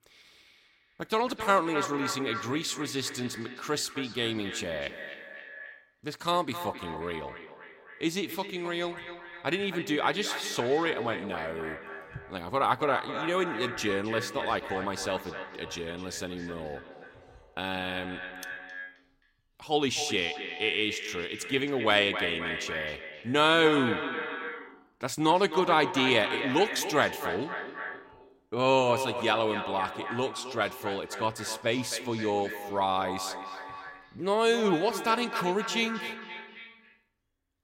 McDonald's apparently is releasing a grease-resistant McCrispy gaming chair. This can't be fucking real, is it fucking real? I didn't even do. I just saw it and went no. Like I've got, i You know, a journalist. Not like I call myself a, a journalist anymore. Um. Holy shit, it is true. It's giving away a gaming chair. No, that's not a good idea. It looks dreadful. Oh, it's like yellow and black. It looks dreadful. It's got a space for your fries. No, what's that encouraging?